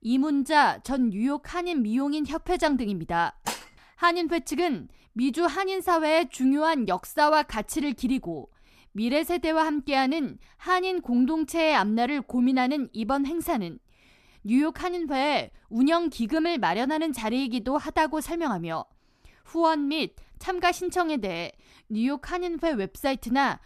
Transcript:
이문자, 전 뉴욕 한인 미용인 협회장 등입니다. 한인회 측은 미주 한인사회의 중요한 역사와 가치를 기리고 미래 세대와 함께하는 한인 공동체의 앞날을 고민하는 이번 행사는 뉴욕 한인회 운영 기금을 마련하는 자리이기도 하다고 설명하며 후원 및 참가 신청에 대해 뉴욕 한인회 웹사이트나